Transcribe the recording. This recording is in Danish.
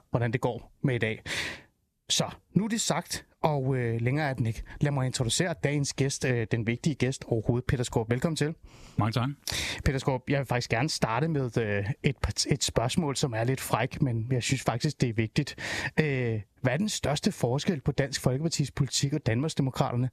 hvordan det går med i dag. Så, nu er det sagt. Og øh, længere er den ikke. Lad mig introducere dagens gæst, øh, den vigtige gæst overhovedet, Peter Skorp. Velkommen til. Mange tak. Peter Skorp, jeg vil faktisk gerne starte med øh, et, et spørgsmål, som er lidt frek, men jeg synes faktisk, det er vigtigt. Øh, hvad er den største forskel på Dansk Folkeparti's politik og Danmarksdemokraterne?